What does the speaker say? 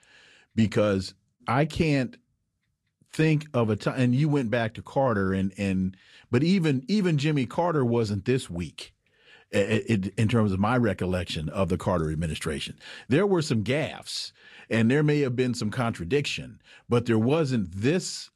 because I can't think of a time and you went back to Carter and and but even even Jimmy Carter wasn't this weak in, in terms of my recollection of the Carter administration there were some gaffes and there may have been some contradiction but there wasn't this